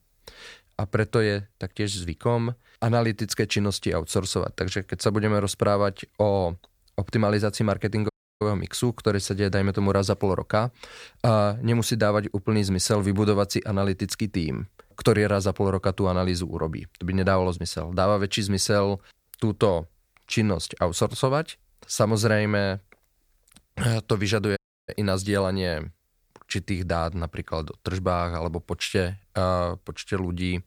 a preto je taktiež zvykom analytické činnosti outsourcovať. Takže keď sa budeme rozprávať o optimalizácii marketingového mixu, ktorý sa deje, dajme tomu, raz za pol roka, nemusí dávať úplný zmysel vybudovať si analytický tým ktorý raz za pol roka tú analýzu urobí. To by nedávalo zmysel. Dáva väčší zmysel túto činnosť outsourcovať. Samozrejme to vyžaduje i na vzdielanie určitých dát napríklad o tržbách, alebo počte počte ľudí